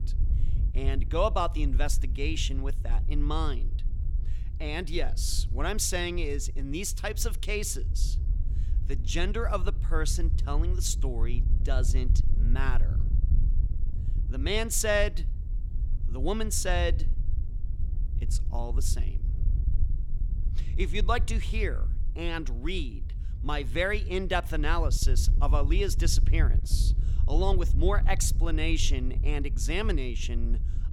and go about the investigation with that in mind. And yes, what I'm saying is, in these types of cases, the gender of the person telling the story doesn't matter. The man said, the woman said, it's all the same. If you'd like to hear and read, my very in depth analysis of Aliyah's disappearance, along with more explanation and examination